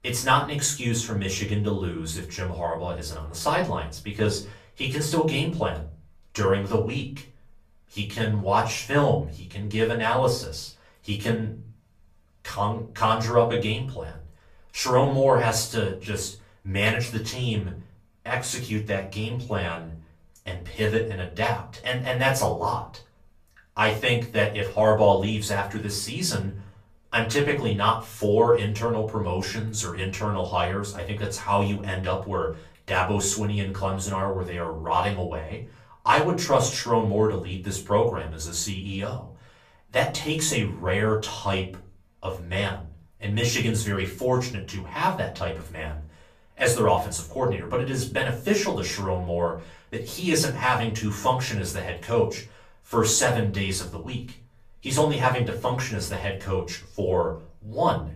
It's not an excuse for Michigan to lose if Jim Harbaugh isn't on the sidelines because he can still game plan during the week. He can watch film. He can give analysis. He can con- conjure up a game plan. Sharon Moore has to just manage the team, execute that game plan. And pivot and adapt. And and that's a lot. I think that if Harbaugh leaves after this season, I'm typically not for internal promotions or internal hires. I think that's how you end up where Dabo, Swinney, and Clemson are, where they are rotting away. I would trust Sharon Moore to lead this program as a CEO. That takes a rare type of man. And Michigan's very fortunate to have that type of man as their offensive coordinator. But it is beneficial to Sharon Moore that he isn't having to function as the head coach for seven days of the week he's only having to function as the head coach for one